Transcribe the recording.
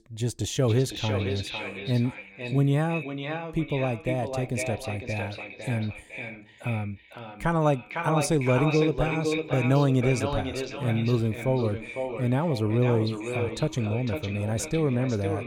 just to show his kindness. And when you have people like that taking steps like that and um, kind of like, I don't say letting go of the past, but knowing it is the past and moving forward. And that was a really uh, touching moment for me, and I still remember that.